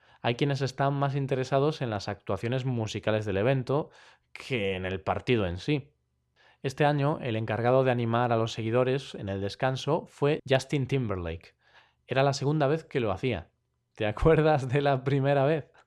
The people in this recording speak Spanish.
Hay quienes están más interesados en las actuaciones musicales del evento que en el partido en sí. Este año, el encargado de animar a los seguidores en el descanso fue Justin Timberlake. Era la segunda vez que lo hacía. ¿Te acuerdas de la primera vez?